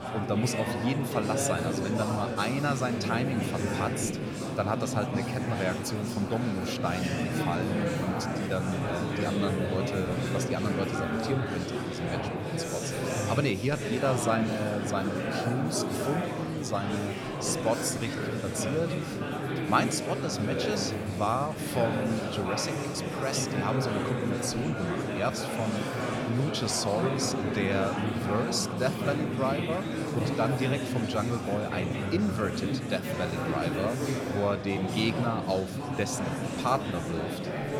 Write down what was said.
und da muss auf jeden Fall Lass sein. Also wenn da nur einer sein Timing verpatzt, dann hat das halt eine Kettenreaktion von Dominosteinen, die fallen und die dann äh, die anderen Leute, was die anderen Leute sabotieren könnte in diesem Match mit ihren Spots. Mhm. Aber nee, hier hat jeder seine seine Cues gefunden, seine Spots richtig platziert. Mein Spot des Matches war vom Jurassic Express. Die haben so eine Kombination gemacht. Erst von Luchasaurus, der Reverse Death Valley Driver, mhm. und dann direkt vom Jungle Boy ein Inverted Death Valley Driver, wo er den Gegner auf dessen Partner wirft,